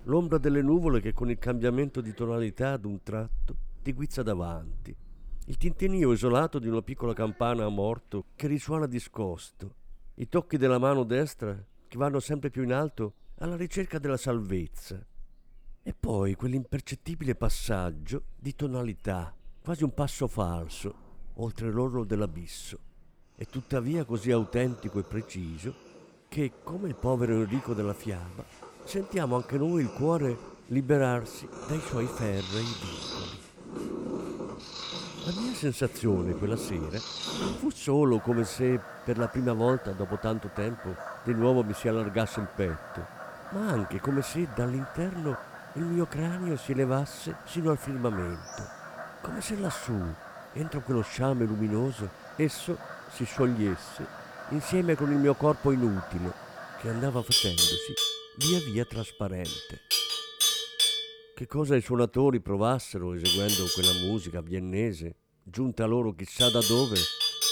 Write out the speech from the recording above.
l'ombra delle nuvole che con il cambiamento di tonalità ad un tratto ti guizza davanti il tintinio isolato di una piccola campana a morto che risuona discosto, i tocchi della mano destra che vanno sempre più in alto alla ricerca della salvezza e poi quell'impercettibile passaggio di tonalità, quasi un passo falso, oltre l'orlo dell'abisso, è tuttavia così autentico e preciso che, come il povero Enrico della Fiaba, sentiamo anche noi il cuore liberarsi dai suoi ferri e vincoli. La mia sensazione quella sera non fu solo come se per la prima volta dopo tanto tempo di nuovo mi si allargasse il petto, ma anche come se dall'interno il mio cranio si elevasse sino al firmamento, come se lassù, entro quello sciame luminoso, esso si sciogliesse insieme con il mio corpo inutile che andava facendosi via via trasparente. Che cosa i suonatori provassero eseguendo quella musica viennese, giunta loro chissà da dove,